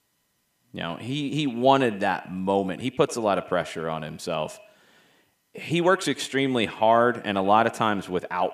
know he, he wanted that moment he puts a lot of pressure on himself he works extremely hard and a lot of times without